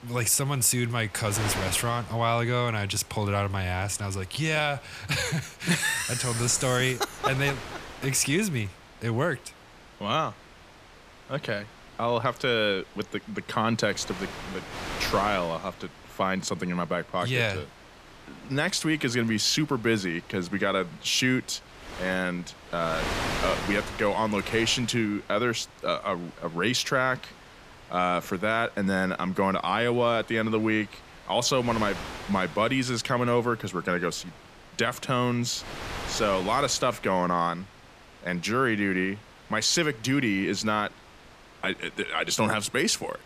like someone sued my cousin's restaurant a while ago and I just pulled it out of my ass and I was like yeah I told this story and they excuse me it worked. Wow okay I'll have to with the, the context of the, the trial I'll have to find something in my back pocket yeah to, next week is gonna be super busy because we gotta shoot and uh, uh, we have to go on location to other uh, a, a racetrack. Uh, for that, and then I'm going to Iowa at the end of the week. Also, one of my my buddies is coming over because we're going to go see Deftones. So a lot of stuff going on, and jury duty. My civic duty is not. I I just don't have space for